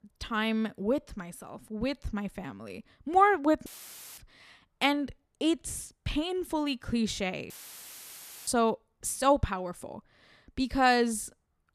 time with myself, with my family, more with And it's painfully cliche, also so powerful because